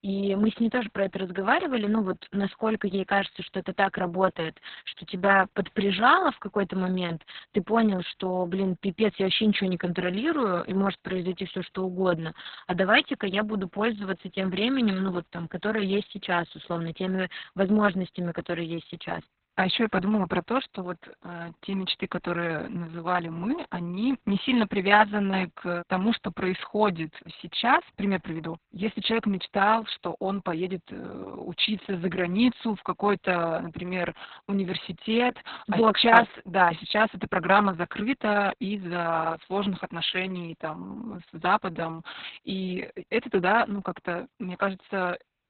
И мы с ней тоже про это разговаривали, ну вот насколько ей кажется, что это так работает, что тебя подприжало в какой-то момент, ты понял, что, блин, пипец, я вообще ничего не контролирую, и может произойти все что угодно, а давайте-ка я буду пользоваться тем временем, ну вот там, которое есть сейчас, условно, теми возможностями, которые есть сейчас. А еще я подумала про то, что вот э, те мечты, которые называли мы, они не сильно привязаны к тому, что происходит сейчас. Пример приведу. Если человек мечтал, что он поедет э, учиться за границу в какой-то, например, университет, Блоксов. а сейчас, да, сейчас эта программа закрыта из-за сложных отношений там, с Западом, и это тогда, ну как-то, мне кажется,